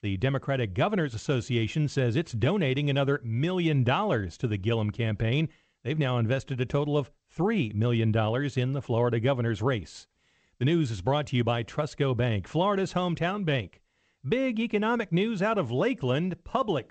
The Democratic Governors Association says it's donating another million dollars to the Gillum campaign. They've now invested a total of $3 million in the Florida governor's race. The news is brought to you by Trusco Bank, Florida's hometown bank. Big economic news out of Lakeland Publix